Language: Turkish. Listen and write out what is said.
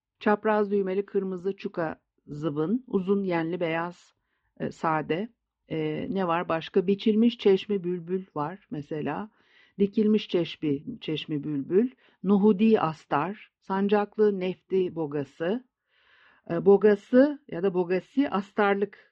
çapraz düğmeli kırmızı çuka zıbın uzun yenli beyaz sade ne var başka biçilmiş çeşme bülbül var mesela dikilmiş çeşmi, çeşmi bülbül, nuhudi astar, sancaklı nefti bogası, bogası ya da bogasi astarlık,